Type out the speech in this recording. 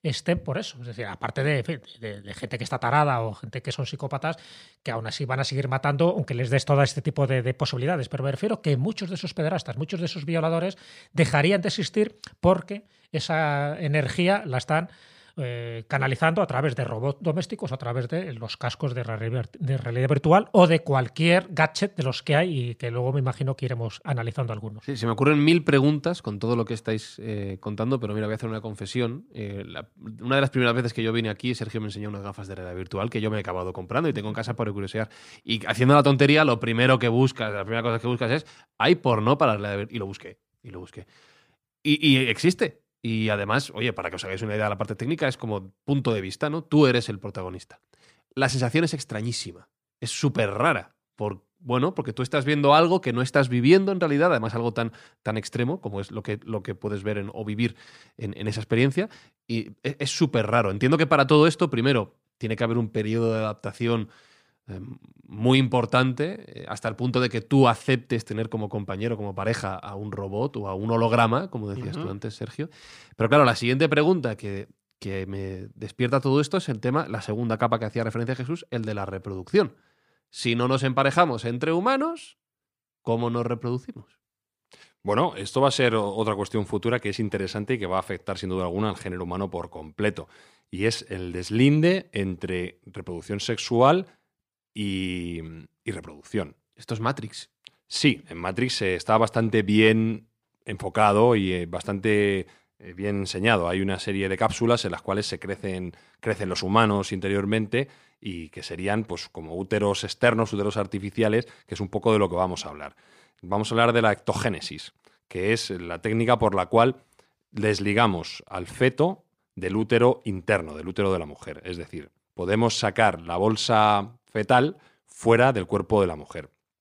estén por eso. Es decir, aparte de, de, de gente que está tarada o gente que son psicópatas, que aún así van a seguir matando, aunque les des todo este tipo de, de posibilidades. Pero me refiero a que muchos de esos pederastas, muchos de esos violadores dejarían de existir porque esa energía la están... Eh, canalizando a través de robots domésticos, a través de los cascos de realidad virtual o de cualquier gadget de los que hay y que luego me imagino que iremos analizando algunos. Sí, se me ocurren mil preguntas con todo lo que estáis eh, contando, pero mira, voy a hacer una confesión. Eh, la, una de las primeras veces que yo vine aquí, Sergio me enseñó unas gafas de realidad virtual que yo me he acabado comprando y tengo en casa por curiosidad. Y haciendo la tontería, lo primero que buscas, la primera cosa que buscas es, hay porno para la realidad Y lo busqué. Y lo busqué. Y, y existe. Y además, oye, para que os hagáis una idea de la parte técnica, es como punto de vista, ¿no? Tú eres el protagonista. La sensación es extrañísima. Es súper rara. Por, bueno, porque tú estás viendo algo que no estás viviendo en realidad. Además, algo tan, tan extremo como es lo que, lo que puedes ver en, o vivir en, en esa experiencia. Y es súper raro. Entiendo que para todo esto, primero, tiene que haber un periodo de adaptación muy importante, hasta el punto de que tú aceptes tener como compañero, como pareja, a un robot o a un holograma, como decías uh-huh. tú antes, Sergio. Pero claro, la siguiente pregunta que, que me despierta todo esto es el tema, la segunda capa que hacía referencia Jesús, el de la reproducción. Si no nos emparejamos entre humanos, ¿cómo nos reproducimos? Bueno, esto va a ser otra cuestión futura que es interesante y que va a afectar sin duda alguna al género humano por completo. Y es el deslinde entre reproducción sexual y, y reproducción. ¿Esto es Matrix? Sí, en Matrix eh, está bastante bien enfocado y eh, bastante eh, bien enseñado. Hay una serie de cápsulas en las cuales se crecen, crecen los humanos interiormente y que serían pues, como úteros externos, úteros artificiales, que es un poco de lo que vamos a hablar. Vamos a hablar de la ectogénesis, que es la técnica por la cual desligamos al feto del útero interno, del útero de la mujer. Es decir, podemos sacar la bolsa fetal fuera del cuerpo de la mujer